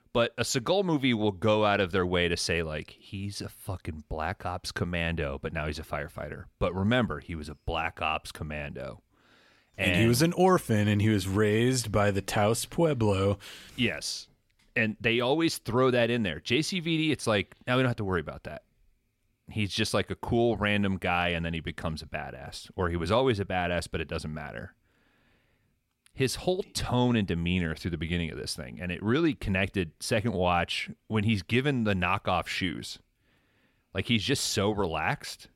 But a Seagull movie will go out of their way to say, like, he's a fucking Black Ops Commando, but now he's a firefighter. But remember, he was a Black Ops Commando. And, and he was an orphan and he was raised by the Taos Pueblo. Yes. And they always throw that in there. JCVD, it's like, now we don't have to worry about that. He's just like a cool, random guy and then he becomes a badass. Or he was always a badass, but it doesn't matter. His whole tone and demeanor through the beginning of this thing. And it really connected second watch when he's given the knockoff shoes. Like he's just so relaxed.